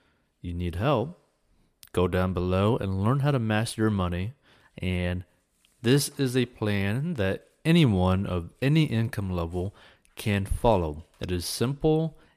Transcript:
you need help, go down below and learn how to master your money. And this is a plan that anyone of any income level can follow. It is simple